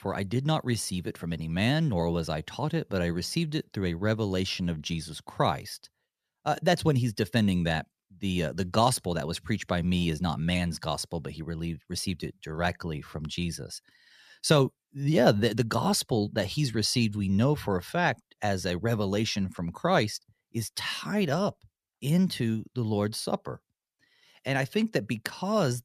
I did not receive it from any man, nor was I taught it, but I received it through a revelation of Jesus Christ. Uh, that's when he's defending that the uh, the gospel that was preached by me is not man's gospel, but he relieved, received it directly from Jesus. So, yeah, the, the gospel that he's received, we know for a fact, as a revelation from Christ, is tied up into the Lord's Supper and i think that because